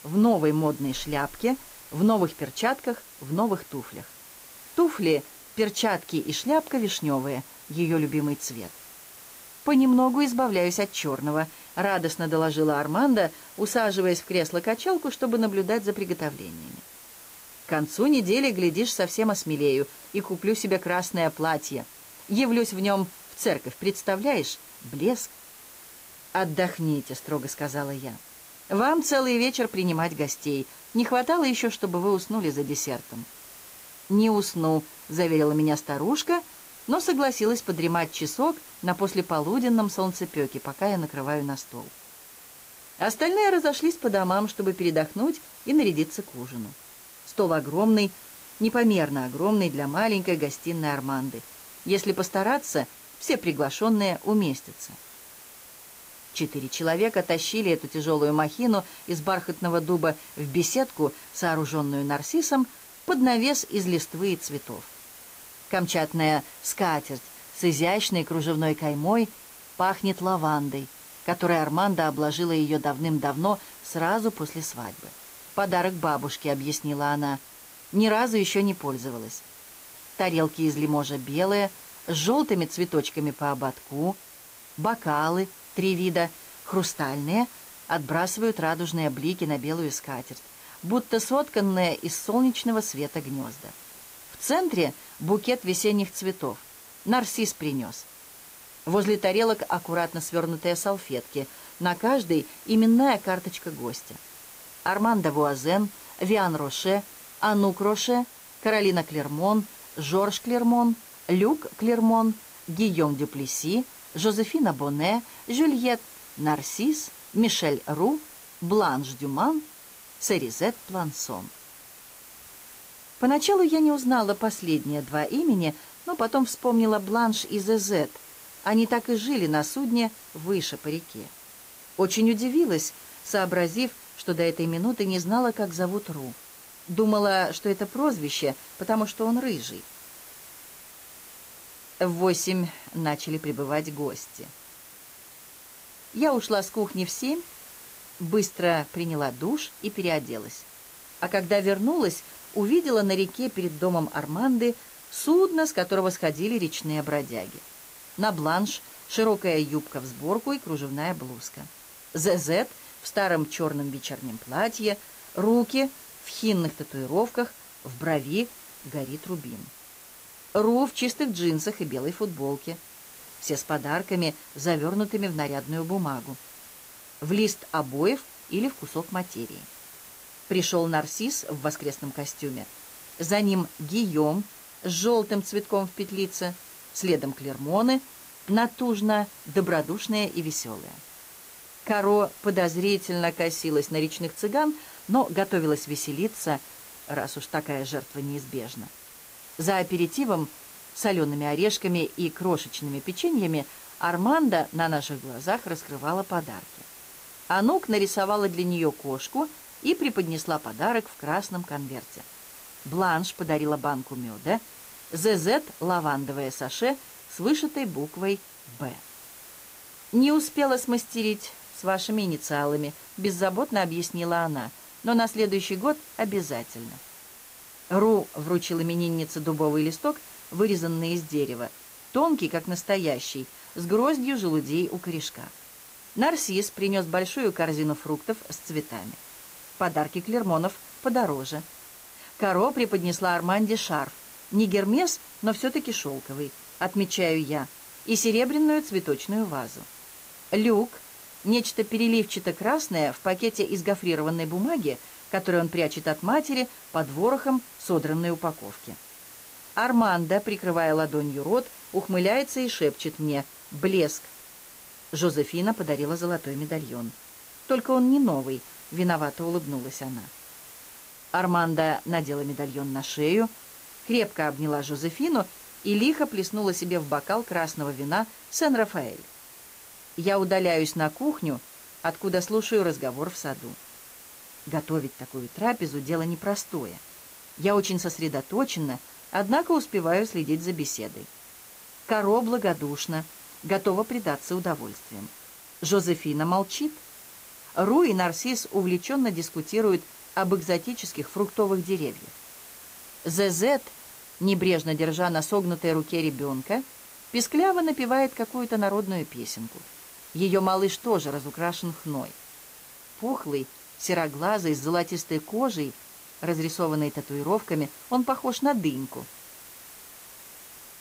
в новой модной шляпке, в новых перчатках, в новых туфлях. Туфли Перчатки и шляпка вишневая, ее любимый цвет. «Понемногу избавляюсь от черного», — радостно доложила Арманда, усаживаясь в кресло-качалку, чтобы наблюдать за приготовлениями. «К концу недели, глядишь, совсем осмелею и куплю себе красное платье. Явлюсь в нем в церковь, представляешь? Блеск!» «Отдохните», — строго сказала я. «Вам целый вечер принимать гостей. Не хватало еще, чтобы вы уснули за десертом». Не усну, заверила меня старушка, но согласилась подремать часок на послеполуденном солнцепеке, пока я накрываю на стол. Остальные разошлись по домам, чтобы передохнуть и нарядиться к ужину. Стол огромный, непомерно огромный для маленькой гостиной арманды. Если постараться, все приглашенные уместятся. Четыре человека тащили эту тяжелую махину из бархатного дуба в беседку, сооруженную нарсисом, — под навес из листвы и цветов. Камчатная скатерть с изящной кружевной каймой пахнет лавандой, которой Арманда обложила ее давным-давно, сразу после свадьбы. «Подарок бабушке», — объяснила она, — «ни разу еще не пользовалась. Тарелки из лиможа белые, с желтыми цветочками по ободку, бокалы, три вида, хрустальные», отбрасывают радужные блики на белую скатерть, будто сотканная из солнечного света гнезда. В центре букет весенних цветов. Нарсис принес. Возле тарелок аккуратно свернутые салфетки. На каждой именная карточка гостя. Арманда Вуазен, Виан Роше, Анук Роше, Каролина Клермон, Жорж Клермон, Люк Клермон, Гийом Дюплеси, Жозефина Боне, Жюльет Нарсис, Мишель Ру, Бланш Дюман, Саризет Плансон. Поначалу я не узнала последние два имени, но потом вспомнила бланш и зезет. Они так и жили на судне выше по реке. Очень удивилась, сообразив, что до этой минуты не знала, как зовут Ру. Думала, что это прозвище, потому что он рыжий. В восемь начали пребывать гости. Я ушла с кухни в семь, быстро приняла душ и переоделась. А когда вернулась, увидела на реке перед домом Арманды судно, с которого сходили речные бродяги. На бланш широкая юбка в сборку и кружевная блузка. ЗЗ в старом черном вечернем платье. Руки в хинных татуировках. В брови горит рубин. Ру в чистых джинсах и белой футболке все с подарками, завернутыми в нарядную бумагу, в лист обоев или в кусок материи. Пришел Нарсис в воскресном костюме. За ним Гийом с желтым цветком в петлице, следом Клермоны, натужно добродушная и веселая. Коро подозрительно косилась на речных цыган, но готовилась веселиться, раз уж такая жертва неизбежна. За аперитивом солеными орешками и крошечными печеньями, Арманда на наших глазах раскрывала подарки. Анук нарисовала для нее кошку и преподнесла подарок в красном конверте. Бланш подарила банку меда, ЗЗ — лавандовое саше с вышитой буквой «Б». «Не успела смастерить с вашими инициалами», — беззаботно объяснила она, «но на следующий год обязательно». Ру. Вручила имениннице дубовый листок, вырезанный из дерева, тонкий, как настоящий, с гроздью желудей у корешка. Нарсис принес большую корзину фруктов с цветами. Подарки клермонов подороже. Коро преподнесла арманде шарф не гермес, но все-таки шелковый, отмечаю я, и серебряную цветочную вазу. Люк нечто переливчато-красное в пакете из гофрированной бумаги, который он прячет от матери под ворохом содранной упаковки. Арманда, прикрывая ладонью рот, ухмыляется и шепчет мне «Блеск!». Жозефина подарила золотой медальон. «Только он не новый», — виновато улыбнулась она. Арманда надела медальон на шею, крепко обняла Жозефину и лихо плеснула себе в бокал красного вина «Сен-Рафаэль» я удаляюсь на кухню, откуда слушаю разговор в саду. Готовить такую трапезу — дело непростое. Я очень сосредоточена, однако успеваю следить за беседой. Коро благодушно, готова предаться удовольствием. Жозефина молчит. Ру и Нарсис увлеченно дискутируют об экзотических фруктовых деревьях. Зезет, небрежно держа на согнутой руке ребенка, пескляво напевает какую-то народную песенку. Ее малыш тоже разукрашен хной. Пухлый, сероглазый, с золотистой кожей, разрисованной татуировками, он похож на дыньку.